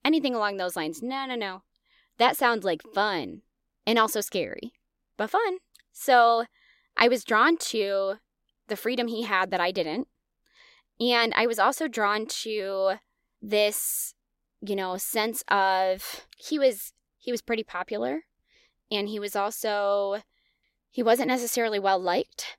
anything along those lines no no no that sounds like fun and also scary but fun so i was drawn to the freedom he had that i didn't and i was also drawn to this you know sense of he was he was pretty popular and he was also he wasn't necessarily well liked